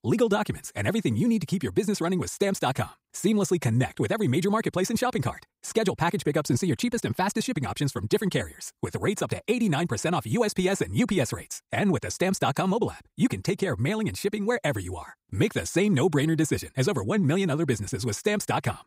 legal documents, and everything you need to keep your business running with stamps.com. Seamlessly connect with every major marketplace and shopping cart. Schedule package pickups and see your cheapest and fastest shipping options from different carriers with rates up to 89% off USPS and UPS rates. And with the stamps.com mobile app, you can take care of mailing and shipping wherever you are. Make the same no-brainer decision as over 1 million other businesses with stamps.com.